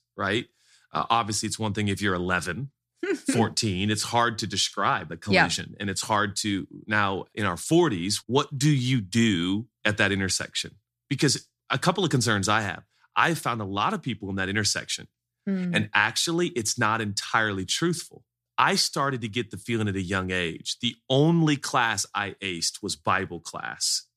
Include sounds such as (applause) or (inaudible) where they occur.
right uh, obviously it's one thing if you're 11 14 (laughs) it's hard to describe a collision yeah. and it's hard to now in our 40s what do you do at that intersection because a couple of concerns i have i've found a lot of people in that intersection Hmm. And actually, it's not entirely truthful. I started to get the feeling at a young age, the only class I aced was Bible class